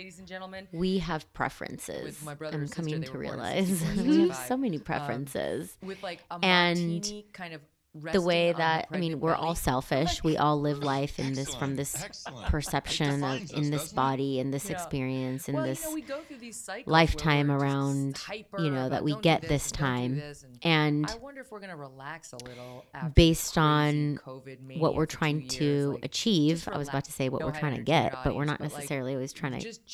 we have preferences. I'm coming to realize mm-hmm. we have so many preferences. And the way that, I mean, we're all selfish. We all live life in this, from this perception of in this body, in this experience, in this lifetime around, you know, that we get this time. And based on what we're trying to achieve, I was about to say what we're trying to get, but we're not necessarily always trying to